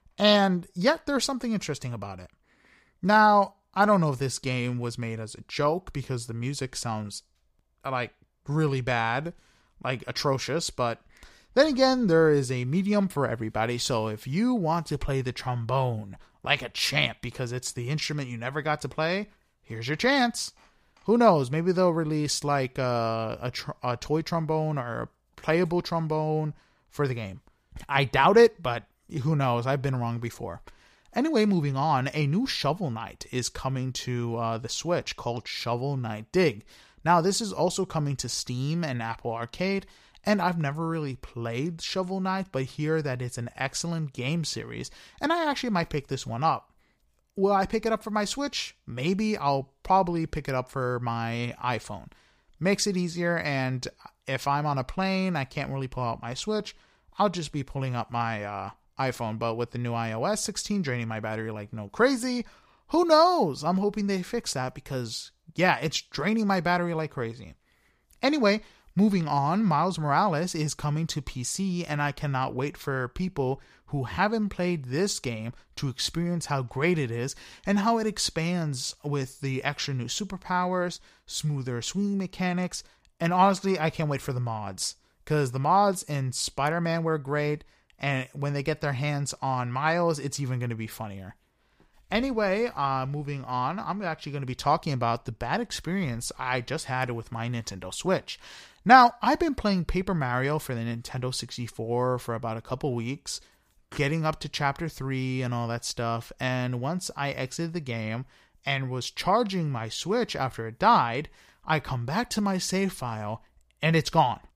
and yet there's something interesting about it now i don't know if this game was made as a joke because the music sounds like really bad like atrocious but then again there is a medium for everybody so if you want to play the trombone like a champ because it's the instrument you never got to play here's your chance who knows? Maybe they'll release like a a, tr- a toy trombone or a playable trombone for the game. I doubt it, but who knows? I've been wrong before. Anyway, moving on, a new Shovel Knight is coming to uh, the Switch called Shovel Knight Dig. Now, this is also coming to Steam and Apple Arcade. And I've never really played Shovel Knight, but hear that it's an excellent game series, and I actually might pick this one up. Will I pick it up for my Switch? Maybe I'll probably pick it up for my iPhone. Makes it easier. And if I'm on a plane, I can't really pull out my Switch. I'll just be pulling up my uh, iPhone. But with the new iOS 16 draining my battery like no crazy, who knows? I'm hoping they fix that because, yeah, it's draining my battery like crazy. Anyway, moving on, Miles Morales is coming to PC, and I cannot wait for people. Who haven't played this game to experience how great it is and how it expands with the extra new superpowers, smoother swing mechanics, and honestly, I can't wait for the mods because the mods in Spider-Man were great, and when they get their hands on Miles, it's even going to be funnier. Anyway, uh, moving on, I'm actually going to be talking about the bad experience I just had with my Nintendo Switch. Now, I've been playing Paper Mario for the Nintendo 64 for about a couple weeks getting up to chapter 3 and all that stuff and once i exited the game and was charging my switch after it died i come back to my save file and it's gone